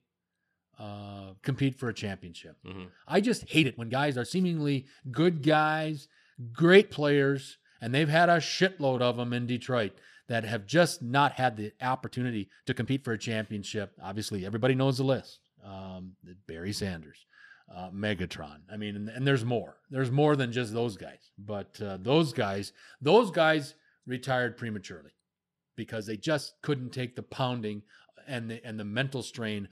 compete for a championship. Mm-hmm. I just hate it when guys are seemingly good guys. Great players, and they've had a shitload of them in Detroit that have just not had the opportunity to compete for a championship. Obviously, everybody knows the list: um, Barry Sanders, uh, Megatron. I mean, and, and there's more. There's more than just those guys, but uh, those guys, those guys retired prematurely because they just couldn't take the pounding. And the and the mental strain